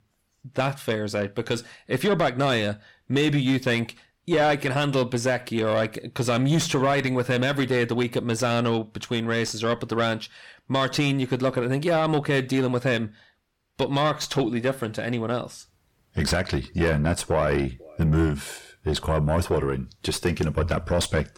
that fares out. Because if you're Bagnaya, maybe you think, Yeah, I can handle Bezecchi," or I because I'm used to riding with him every day of the week at Misano between races or up at the ranch. Martin, you could look at it and think, Yeah, I'm okay dealing with him, but Mark's totally different to anyone else, exactly. Yeah, and that's why. The move is quite mouthwatering. Just thinking about that prospect